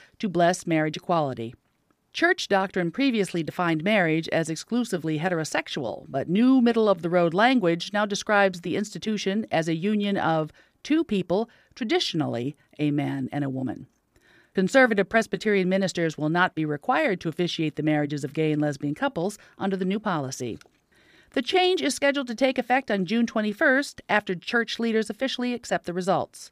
to bless marriage equality. Church doctrine previously defined marriage as exclusively heterosexual, but new middle of the road language now describes the institution as a union of two people, traditionally a man and a woman. Conservative Presbyterian ministers will not be required to officiate the marriages of gay and lesbian couples under the new policy. The change is scheduled to take effect on June 21st after church leaders officially accept the results.